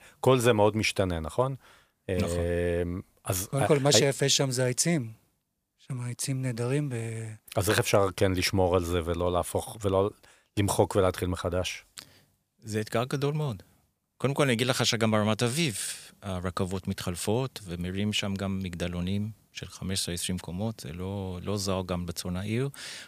כל זה מאוד משתנה, נכון? נכון. אז, קודם כל, I, מה I... שיפה שם זה העצים. שם העצים נהדרים. ב... אז איך אפשר כן לשמור על זה ולא להפוך, ולא למחוק ולהתחיל מחדש? זה אתגר גדול מאוד. קודם כל, אני אגיד לך שגם ברמת אביב הרכבות מתחלפות, ומרים שם גם מגדלונים של 15-20 קומות, זה לא, לא זר גם בצאן העיר,